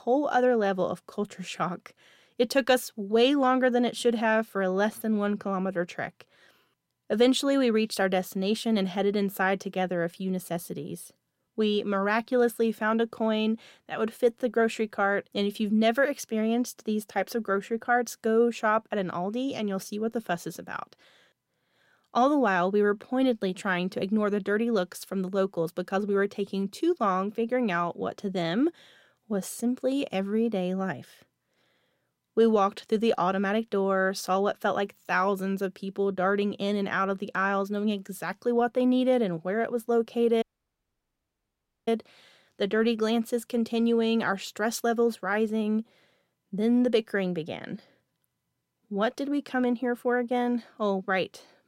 whole other level of culture shock. It took us way longer than it should have for a less than one kilometer trek. Eventually, we reached our destination and headed inside to gather a few necessities. We miraculously found a coin that would fit the grocery cart, and if you've never experienced these types of grocery carts, go shop at an Aldi and you'll see what the fuss is about. All the while, we were pointedly trying to ignore the dirty looks from the locals because we were taking too long figuring out what to them was simply everyday life. We walked through the automatic door, saw what felt like thousands of people darting in and out of the aisles, knowing exactly what they needed and where it was located, the dirty glances continuing, our stress levels rising. Then the bickering began. What did we come in here for again? Oh right,